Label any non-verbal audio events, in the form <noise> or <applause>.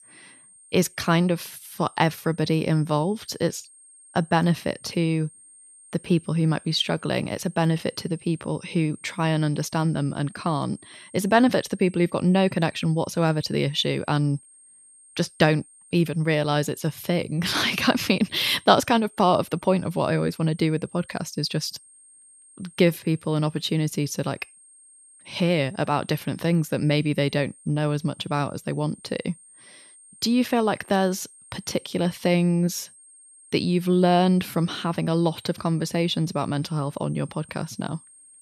is kind of for everybody involved. It's a benefit to the people who might be struggling. It's a benefit to the people who try and understand them and can't. It's a benefit to the people who've got no connection whatsoever to the issue and just don't even realize it's a thing. <laughs> like, I mean, that's kind of part of the point of what I always want to do with the podcast is just give people an opportunity to like. Hear about different things that maybe they don't know as much about as they want to. Do you feel like there's particular things that you've learned from having a lot of conversations about mental health on your podcast now?